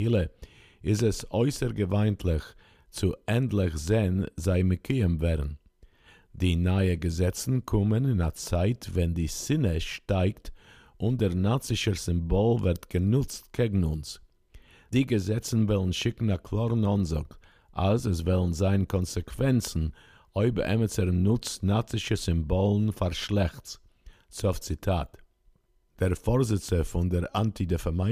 ist es äußergeweinlich zu endlich sehen, sei möglich werden die Gesetzen kommen in der zeit wenn die sinne steigt und der nazische symbol wird genutzt gegen uns die gesetzen werden schicken nach und als es werden seine konsequenzen oder mit nutz nazische symbolen verschlechtern so zitat der vorsitzende von der anti